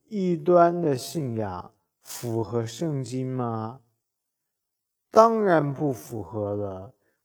异端的信仰，符合圣经吗？当然不符合了